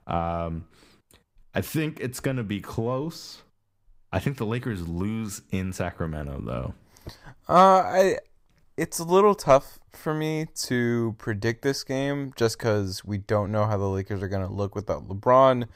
I think it's going to be close. I think the Lakers lose in Sacramento though. Uh, I, it's a little tough for me to predict this game just because we don't know how the Lakers are gonna look without LeBron,